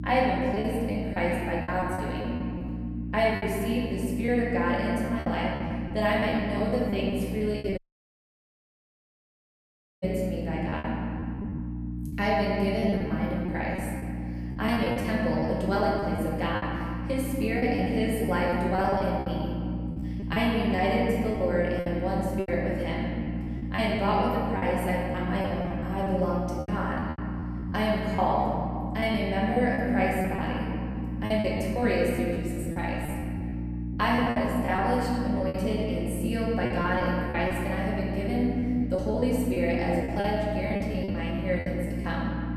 I have been placed in Christ by God's doing. I have received the spirit of God into my life that I might know the things freely given to me by God. I have been given the mind of Christ. I am a temple, a dwelling place of God. His spirit and his life dwell in me. I am united to the Lord and am one spirit with him. I am bought with a price, I am not my own; I belong to God. I am called I am a member of Christ's body. I am victorious through Jesus Christ. I have been established, anointed, and sealed by God in Christ, and I have been given the Holy Spirit as a pledge guaranteeing my inheritance to come.